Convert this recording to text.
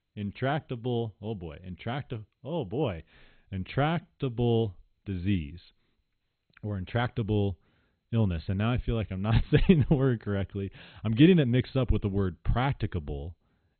intractable oh boy intractable oh boy intractable disease or intractable illness and now i feel like i'm not saying the word correctly i'm getting it mixed up with the word practicable